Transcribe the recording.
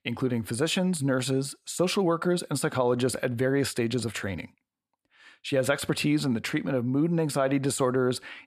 including physicians, nurses, social workers, and psychologists at various stages of training. She has expertise in the treatment of mood and anxiety disorders